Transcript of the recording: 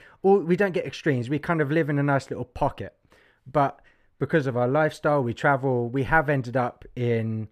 or we don't get extremes. We kind of live in a nice little pocket. But because of our lifestyle, we travel. We have ended up in